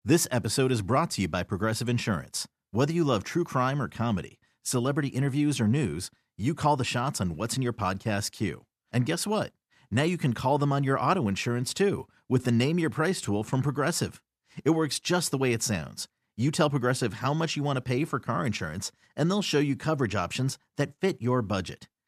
This episode is brought to you by Progressive Insurance. Whether you love true crime or comedy, celebrity interviews or news, you call the shots on What's in Your Podcast queue. And guess what? Now you can call them on your auto insurance too with the Name Your Price tool from Progressive. It works just the way it sounds. You tell Progressive how much you want to pay for car insurance, and they'll show you coverage options that fit your budget.